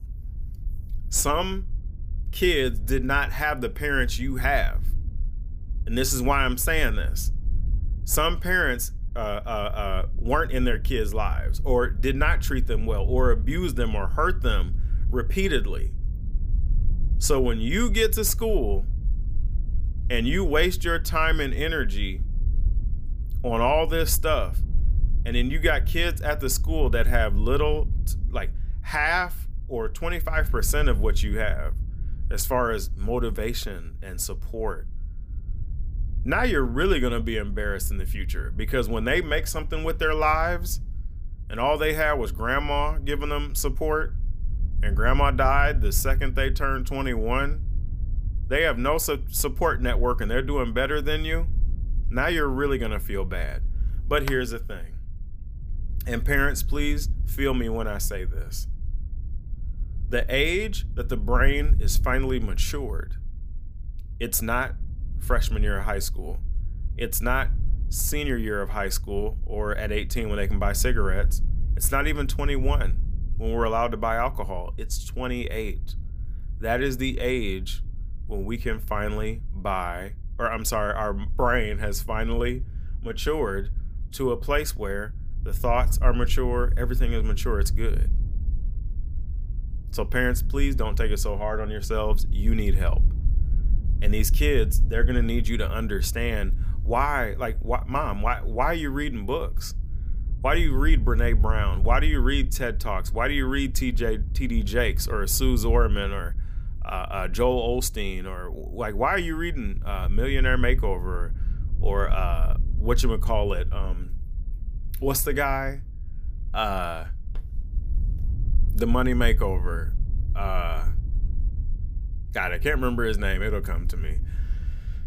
some kids did not have the parents you have. And this is why I'm saying this. Some parents uh, uh, uh, weren't in their kids' lives or did not treat them well or abused them or hurt them repeatedly. So when you get to school and you waste your time and energy on all this stuff, and then you got kids at the school that have little, t- like half or 25% of what you have, as far as motivation and support. Now, you're really going to be embarrassed in the future because when they make something with their lives and all they had was grandma giving them support and grandma died the second they turned 21, they have no support network and they're doing better than you. Now, you're really going to feel bad. But here's the thing, and parents, please feel me when I say this the age that the brain is finally matured, it's not. Freshman year of high school. It's not senior year of high school or at 18 when they can buy cigarettes. It's not even 21 when we're allowed to buy alcohol. It's 28. That is the age when we can finally buy, or I'm sorry, our brain has finally matured to a place where the thoughts are mature, everything is mature, it's good. So, parents, please don't take it so hard on yourselves. You need help. And these kids, they're gonna need you to understand why, like, why, mom, why, why are you reading books? Why do you read Brene Brown? Why do you read TED Talks? Why do you read T.J. T.D. Jakes or Sue Zorman or uh, uh, Joel Olstein or like, why are you reading uh, Millionaire Makeover or uh, what you would call it? Um, what's the guy? Uh, the Money Makeover. Uh, god i can't remember his name it'll come to me